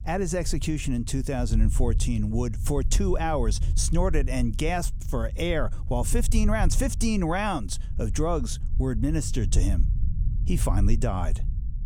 At his execution in 2014, Wood, for two hours, snorted and gasped for air while 15 rounds, 15 rounds of drugs were administered to him. He finally died.